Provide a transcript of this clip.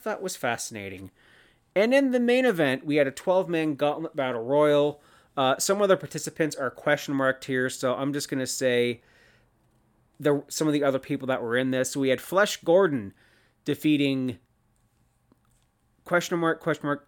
thought was fascinating. And in the main event, we had a twelve-man gauntlet battle royal. Uh, some other participants are question marked here, so I'm just gonna say the some of the other people that were in this. So we had Flesh Gordon defeating question mark question mark